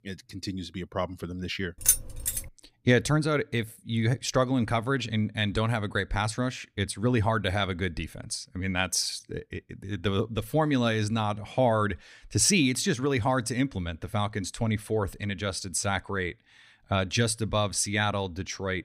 it continues to be a problem for them this year. Yeah, it turns out if you struggle in coverage and, and don't have a great pass rush, it's really hard to have a good defense. I mean, that's it, it, the the formula is not hard to see. It's just really hard to implement. The Falcons 24th in adjusted sack rate uh, just above Seattle, Detroit,